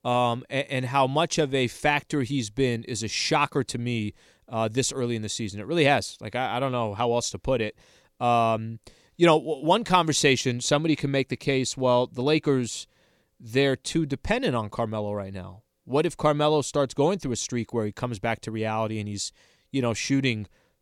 um, and, and how much of a factor he's been is a shocker to me uh, this early in the season. It really has. Like, I, I don't know how else to put it. Um, you know, w- one conversation somebody can make the case well, the Lakers, they're too dependent on Carmelo right now what if carmelo starts going through a streak where he comes back to reality and he's you know shooting